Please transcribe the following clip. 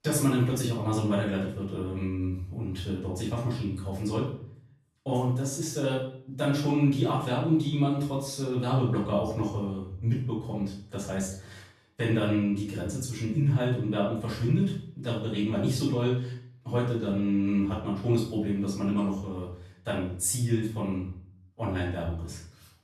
dass man dann plötzlich auf Amazon weitergeleitet wird ähm, und äh, dort sich Waschmaschinen kaufen soll. Und das ist ja. Äh, dann schon die Art Werbung, die man trotz äh, Werbeblocker auch noch äh, mitbekommt. Das heißt, wenn dann die Grenze zwischen Inhalt und Werbung verschwindet, darüber reden wir nicht so doll, heute dann hat man schon das Problem, dass man immer noch äh, dann Ziel von Online-Werbung ist.